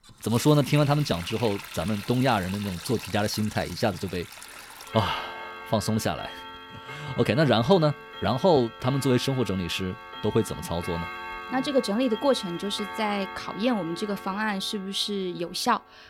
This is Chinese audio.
。怎么说呢？听完他们讲之后，咱们东亚人的那种做题家的心态一下子就被啊、哦、放松下来。OK，那然后呢？然后他们作为生活整理师都会怎么操作呢？那这个整理的过程就是在考验我们这个方案是不是有效